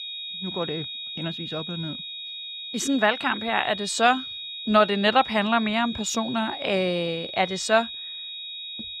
nu går det henholdsvis op eller ned. I sådan en valgkamp her, er det så... Når det netop handler mere om personer, øh, er det så